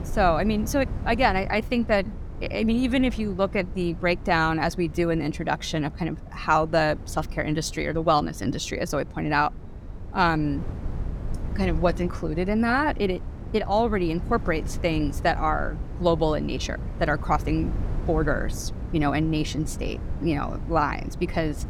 So, I mean, so it, again, I, I think that I mean, even if you look at the breakdown as we do in the introduction of kind of how the self care industry or the wellness industry, as Zoe pointed out um kind of what's included in that it it already incorporates things that are global in nature that are crossing borders you know and nation state you know lines because